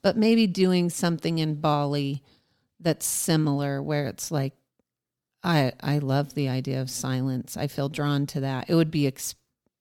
but maybe doing something in bali that's similar where it's like i i love the idea of silence i feel drawn to that it would be ex-